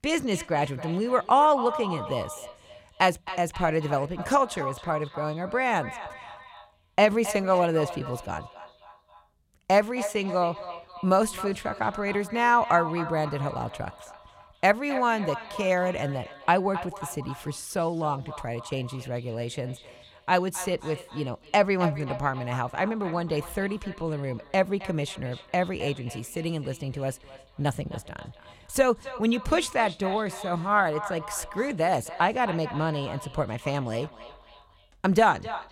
business graduates, and we were all looking at this as as part of developing culture, as part of growing our brands. Every single one of those people's gone. Every single most food truck operators now are rebranded halal trucks everyone that cared and that i worked with the city for so long to try to change these regulations i would sit with you know everyone from the department of health i remember one day 30 people in the room every commissioner of every agency sitting and listening to us nothing was done so when you push that door so hard it's like screw this i got to make money and support my family i'm done